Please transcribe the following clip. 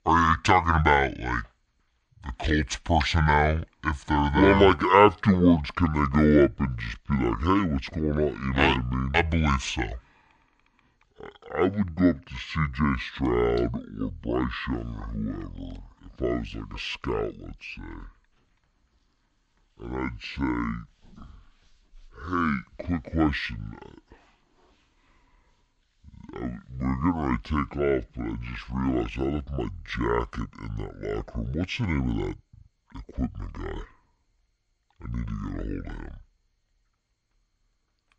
are you talking about like the Colts personnel if they're there? Well, like afterwards, can they go up and just be like, hey, what's going on? You know I, what I mean? I believe so. I would go up to CJ Stroud or Bryce Young or whoever, if I was like a scout, let's say. And I'd say, hey, quick question. I, I, we're getting ready to take off, but I just realized I left my jacket in that locker room. What's the name of that equipment guy? I need to get a hold of him.